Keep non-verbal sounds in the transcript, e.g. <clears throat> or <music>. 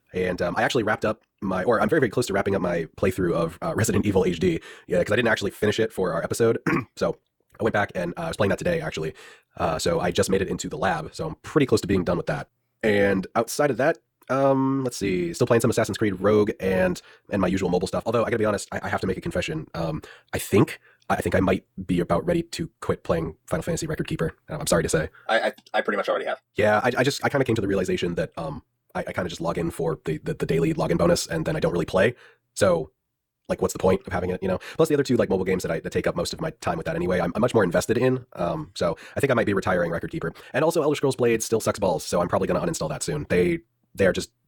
And um, I actually wrapped up my, or I'm very, very close to wrapping up my playthrough of uh, Resident Evil HD. Yeah. Cause I didn't actually finish it for our episode. <clears throat> so I went back and uh, I was playing that today, actually. Uh, so I just made it into the lab. So I'm pretty close to being done with that and outside of that um let's see still playing some assassin's creed rogue and and my usual mobile stuff although i gotta be honest i, I have to make a confession um i think I, I think i might be about ready to quit playing final fantasy record keeper i'm sorry to say i i, I pretty much already have yeah i i just i kind of came to the realization that um i, I kind of just log in for the, the, the daily login bonus and then i don't really play so like what's the point of having it you know plus the other two like mobile games that i that take up most of my time with that anyway i'm, I'm much more invested in um, so i think i might be retiring record keeper and also elder scrolls blades still sucks balls so i'm probably going to uninstall that soon they they are just